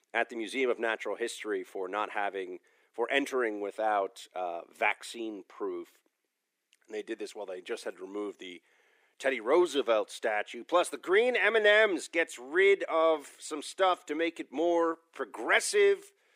at the museum of natural history for not having for entering without uh, vaccine proof and they did this while they just had to remove the teddy roosevelt statue plus the green m&ms gets rid of some stuff to make it more progressive